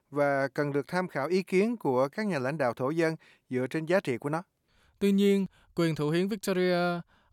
và cần được tham khảo ý kiến của các nhà lãnh đạo thổ dân dựa trên giá trị của nó. Tuy nhiên, quyền thủ hiến Victoria